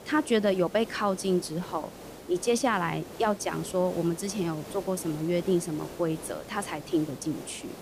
他觉得有被靠近之后，你接下来要讲说我们之前有做过什么约定、什么规则，他才听得进去